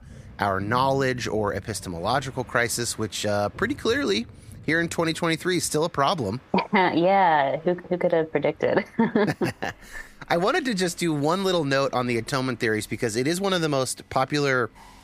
our knowledge or epistemological crisis, which uh, pretty clearly. Here in 2023, still a problem. Yeah. Who, who could have predicted? I wanted to just do one little note on the Atonement Theories because it is one of the most popular